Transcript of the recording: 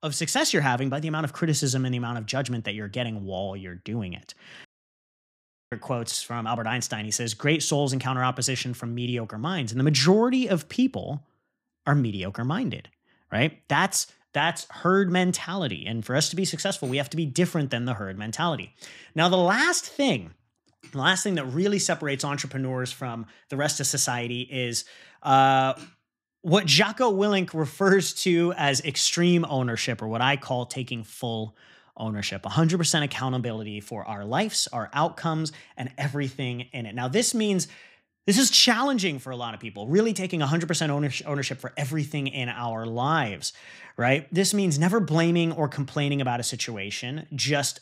of success you're having by the amount of criticism and the amount of judgment that you're getting while you're doing it favorite quotes from albert einstein he says great souls encounter opposition from mediocre minds and the majority of people are mediocre minded right that's that's herd mentality and for us to be successful we have to be different than the herd mentality now the last thing the last thing that really separates entrepreneurs from the rest of society is uh what Jaco Willink refers to as extreme ownership, or what I call taking full ownership, 100% accountability for our lives, our outcomes, and everything in it. Now, this means this is challenging for a lot of people, really taking 100% ownership for everything in our lives, right? This means never blaming or complaining about a situation, just